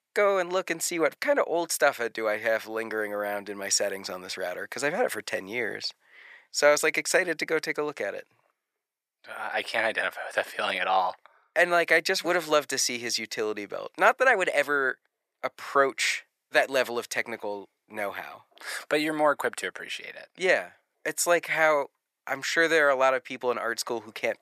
go and look and see what kind of old stuff do I have lingering around in my settings on this router because I've had it for ten years. So I was like excited to go take a look at it. Uh, I can't identify with that feeling at all. And like, I just would have loved to see his utility belt. Not that I would ever approach that level of technical know how, but you're more equipped to appreciate it. Yeah, it's like how. I'm sure there are a lot of people in art school who can't